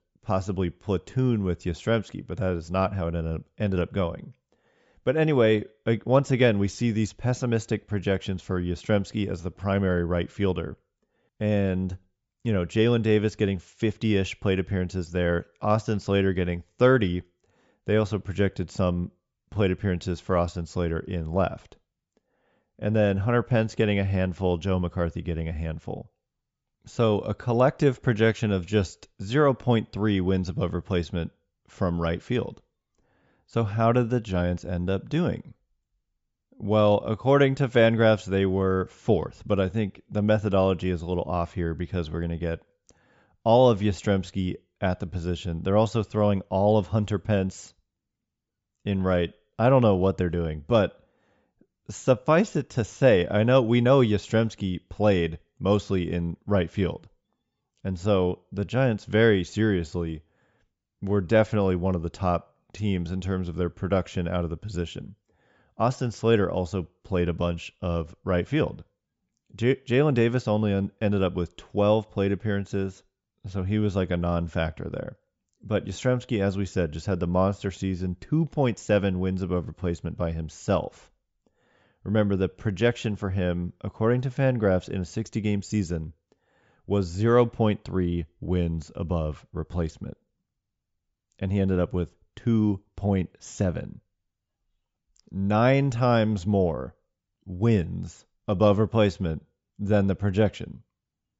possibly platoon with Yastrzemski, but that is not how it ended up, ended up going. But anyway, like once again, we see these pessimistic projections for Yastrzemski as the primary right fielder, and you know Jalen Davis getting fifty-ish plate appearances there, Austin Slater getting thirty. They also projected some plate appearances for Austin Slater in left and then Hunter Pence getting a handful Joe McCarthy getting a handful. So, a collective projection of just 0.3 wins above replacement from right field. So, how did the Giants end up doing? Well, according to Fangraphs, they were 4th, but I think the methodology is a little off here because we're going to get all of Yastrzemski at the position. They're also throwing all of Hunter Pence in right. I don't know what they're doing, but Suffice it to say, I know we know yostremski played mostly in right field, and so the Giants very seriously were definitely one of the top teams in terms of their production out of the position. Austin Slater also played a bunch of right field. J- Jalen Davis only un- ended up with twelve plate appearances, so he was like a non-factor there. But yostremski as we said, just had the monster season, two point seven wins above replacement by himself. Remember, the projection for him, according to FanGraphs, in a 60 game season was 0.3 wins above replacement. And he ended up with 2.7. Nine times more wins above replacement than the projection.